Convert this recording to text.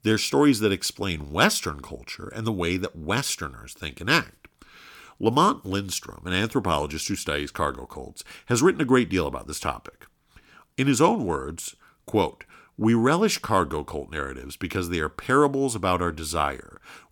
they're stories that explain Western culture and the way that Westerners think and act. Lamont Lindstrom, an anthropologist who studies cargo cults, has written a great deal about this topic. In his own words, quote, We relish cargo cult narratives because they are parables about our desire.